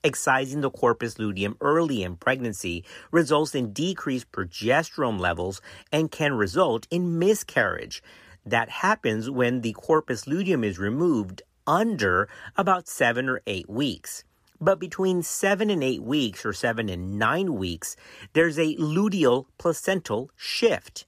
Excising the corpus luteum early in pregnancy results in decreased progesterone levels and can result in miscarriage. That happens when the corpus luteum is removed under about seven or eight weeks. But between seven and eight weeks, or seven and nine weeks, there's a luteal placental shift.